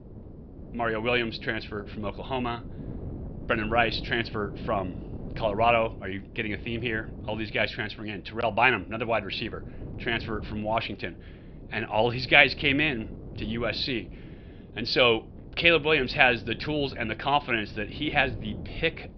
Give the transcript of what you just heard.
Mario Williams transferred from Oklahoma, Brendan Rice transfer from Colorado. Are you getting a theme here? All these guys transferring in. Terrell Bynum, another wide receiver, transfer from Washington. And all these guys came in to USC. And so Caleb Williams has the tools and the confidence that he has the pick